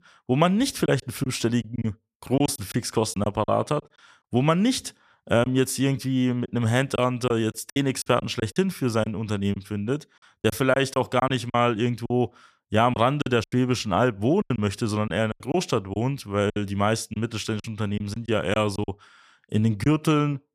wo man nicht vielleicht einen fünfstelligen großen Fixkostenapparat hat, wo man nicht ähm, jetzt irgendwie mit einem Handhunter jetzt den Experten schlechthin für sein Unternehmen findet, der vielleicht auch gar nicht mal irgendwo ja am Rande der Schwäbischen Alb wohnen möchte, sondern eher in der Großstadt wohnt, weil die meisten mittelständischen Unternehmen sind ja eher so in den Gürteln